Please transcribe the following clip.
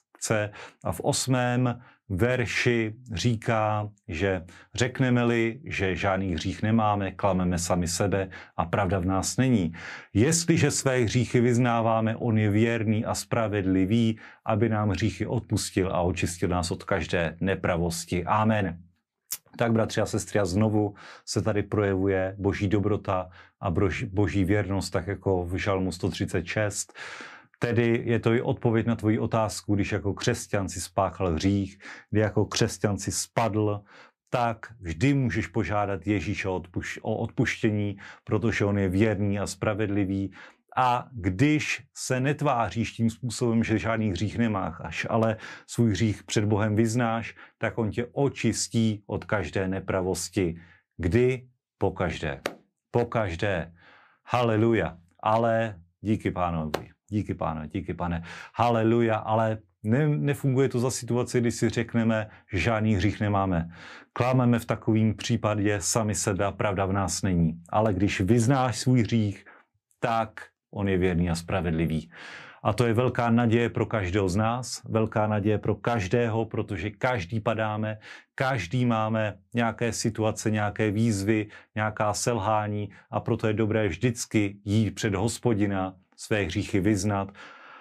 a v osmém verši říká, že řekneme-li, že žádný hřích nemáme, klameme sami sebe a pravda v nás není. Jestliže své hříchy vyznáváme, on je věrný a spravedlivý, aby nám hříchy odpustil a očistil nás od každé nepravosti. Amen. Tak, bratři a sestry, a znovu se tady projevuje boží dobrota a boží věrnost, tak jako v Žalmu 136. Tedy je to i odpověď na tvoji otázku, když jako křesťan si spáchal hřích, kdy jako křesťan si spadl, tak vždy můžeš požádat Ježíše o, odpuš- o odpuštění, protože on je věrný a spravedlivý, a když se netváříš tím způsobem, že žádný hřích nemáš, až ale svůj hřích před Bohem vyznáš, tak on tě očistí od každé nepravosti. Kdy? Po každé. Po každé. Haleluja. Ale díky pánovi. Díky pánu, díky pane. Haleluja, ale ne, nefunguje to za situaci, kdy si řekneme, že žádný hřích nemáme. Klámeme v takovém případě, sami sebe pravda v nás není. Ale když vyznáš svůj hřích, tak On je věrný a spravedlivý. A to je velká naděje pro každého z nás, velká naděje pro každého, protože každý padáme, každý máme nějaké situace, nějaké výzvy, nějaká selhání a proto je dobré vždycky jít před hospodina, své hříchy vyznat,